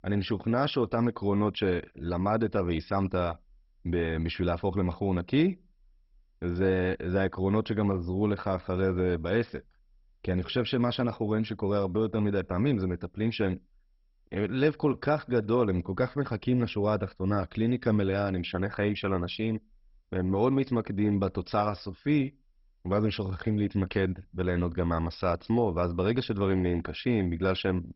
אני משוכנע שאותם עקרונות שלמדת ויישמת בשביל להפוך למכור נקי, זה, זה העקרונות שגם עזרו לך אחרי זה בעסק. כי אני חושב שמה שאנחנו רואים שקורה הרבה יותר מדי פעמים, זה מטפלים שהם... לב כל כך גדול, הם כל כך מחכים לשורה התחתונה, הקליניקה מלאה, אני משנה חיי של אנשים, והם מאוד מתמקדים בתוצר הסופי, ואז הם שוכחים להתמקד וליהנות גם מהמסע עצמו, ואז ברגע שדברים נהיים קשים, בגלל שהם